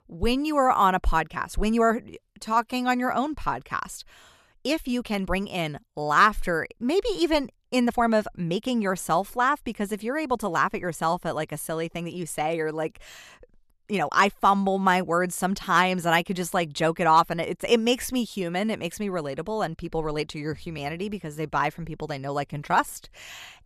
when you are on a podcast when you are talking on your own podcast if you can bring in laughter maybe even in the form of making yourself laugh because if you're able to laugh at yourself at like a silly thing that you say or like you know i fumble my words sometimes and i could just like joke it off and it's it makes me human it makes me relatable and people relate to your humanity because they buy from people they know like and trust